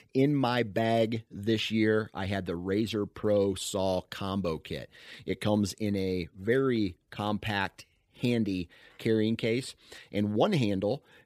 in my bag this year, I had the Razor Pro Saw Combo Kit. It comes in a very compact, handy carrying case and one handle